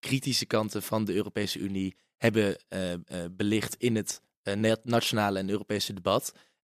kritische kanten van de Europese Unie hebben uh, uh, belicht in het uh, nationale en Europese debat.